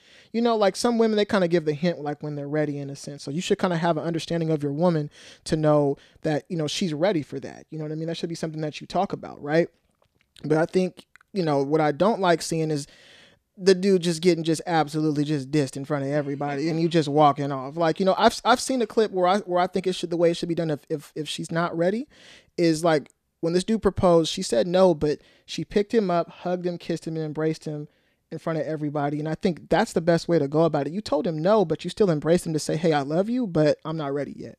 you know like some women they kind of give the hint like when they're ready in a sense so you should kind of have an understanding of your woman to know that you know she's ready for that you know what I mean that should be something that you talk about right but I think you know what I don't like seeing is the dude just getting just absolutely just dissed in front of everybody and you just walking off like you know i've i've seen a clip where i where i think it should the way it should be done if, if if she's not ready is like when this dude proposed she said no but she picked him up hugged him kissed him and embraced him in front of everybody and i think that's the best way to go about it you told him no but you still embraced him to say hey i love you but i'm not ready